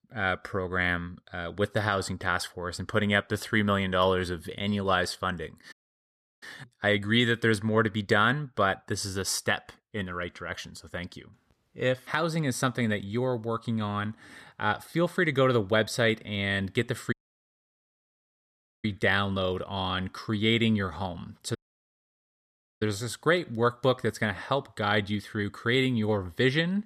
program uh, with the Housing Task Force and putting up the $3 million of annualized funding. I agree that there's more to be done, but this is a step in the right direction. So thank you. If housing is something that you're working on, uh, feel free to go to the website and get the free download on creating your home. So, there's this great workbook that's going to help guide you through creating your vision